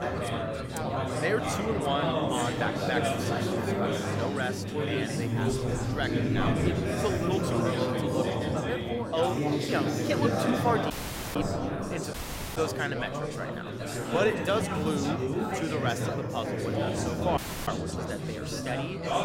They are 2 and 1 on back-to-backs this season. So that means no rest and they have a winning record. Now, it is a little too early to look oh, you know, we can't look too far deep into those kind of metrics right now. But it does glue to the rest of the puzzle with them so far, which is that they are steady,